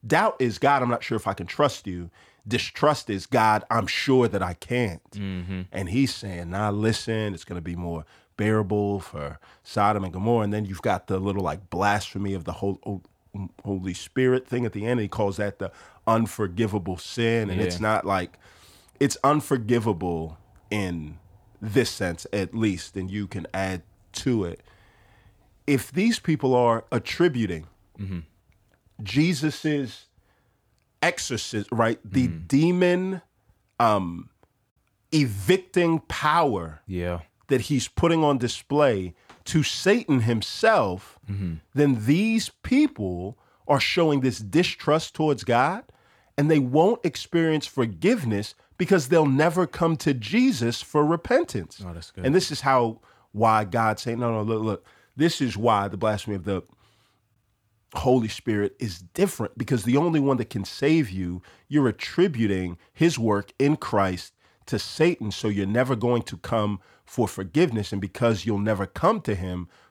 doubt is God. I'm not sure if I can trust you. Distrust is God. I'm sure that I can't. Mm-hmm. And he's saying, now nah, listen, it's going to be more bearable for Sodom and Gomorrah. And then you've got the little like blasphemy of the Holy, Holy Spirit thing at the end. He calls that the unforgivable sin, and yeah. it's not like it's unforgivable in this sense at least. And you can add to it. If these people are attributing mm-hmm. Jesus' exorcism, right, mm-hmm. the demon um evicting power yeah. that he's putting on display to Satan himself, mm-hmm. then these people are showing this distrust towards God and they won't experience forgiveness because they'll never come to Jesus for repentance. Oh, that's good. And this is how why God saying, no, no, look, look. This is why the blasphemy of the Holy Spirit is different because the only one that can save you, you're attributing his work in Christ to Satan. So you're never going to come for forgiveness. And because you'll never come to him